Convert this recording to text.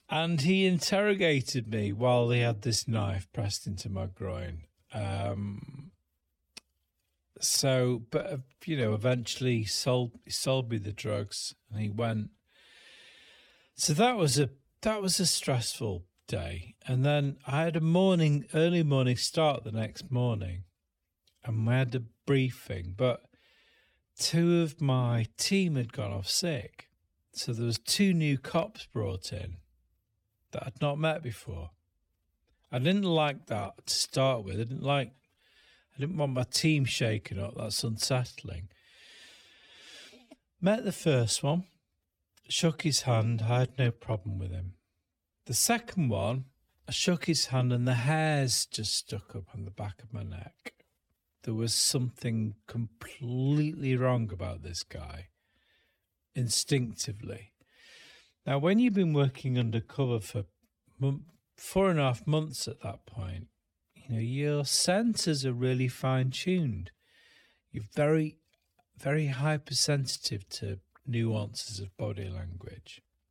and he interrogated me while he had this knife pressed into my groin. um So, but you know, eventually he sold he sold me the drugs, and he went so that was a that was a stressful day and then i had a morning early morning start the next morning and we had a briefing but two of my team had gone off sick so there was two new cops brought in that i'd not met before i didn't like that to start with i didn't like i didn't want my team shaken up that's unsettling met the first one shook his hand i had no problem with him the second one i shook his hand and the hairs just stuck up on the back of my neck there was something completely wrong about this guy instinctively now, when you've been working undercover for four and a half months, at that point, you know your senses are really fine-tuned. You're very, very hypersensitive to nuances of body language,